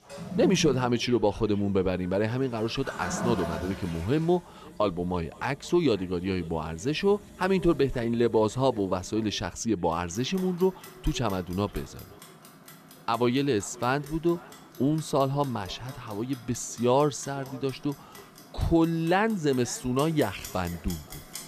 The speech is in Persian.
نمیشد همه چی رو با خودمون ببریم برای همین قرار شد اسناد و مدارک مهم و آلبوم عکس و یادگاری های با ارزش و همینطور بهترین لباس ها و وسایل شخصی با ارزشمون رو تو چمدونا بذاریم اوایل اسفند بود و اون سالها مشهد هوای بسیار سردی داشت و کلا زمستونا یخبندون بود